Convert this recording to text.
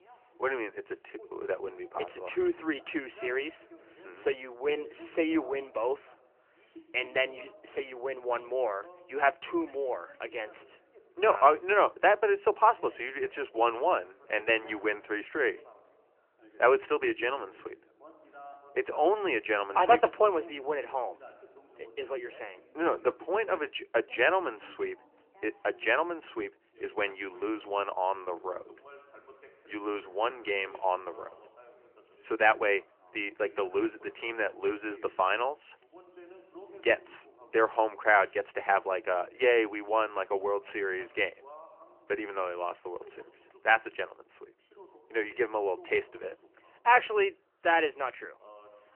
What do you mean? It's a two- that wouldn't be possible. It's a 2-3-2 two- series. Mm-hmm. So you win say you win both and then you say you win one more you have two more against No um, uh, no no that but it's still possible so you it's just 1-1 one, one, and then you win three straight That would still be a gentleman's sweep. It's only a gentleman's I sweep. I thought the point was that you win at home is what you're saying. No no the point of a, a gentleman's sweep it, a gentleman's sweep is when you lose one on the road. You lose one game on the road. So that way the like the, lose, the team that loses the finals gets their home crowd gets to have like a yay we won like a world series game but even though they lost the world series that's a gentleman's sweep you know you give them a little taste of it actually that is not true